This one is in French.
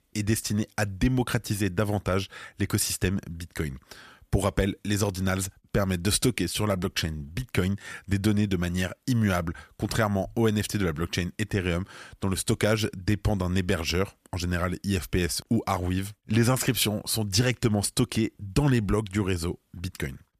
est destinée à démocratiser davantage l'écosystème Bitcoin. Pour rappel, les ordinals permettent de stocker sur la blockchain Bitcoin des données de manière immuable. Contrairement aux NFT de la blockchain Ethereum, dont le stockage dépend d'un hébergeur, en général IFPS ou Arweave. les inscriptions sont directement stockées dans les blocs du réseau Bitcoin.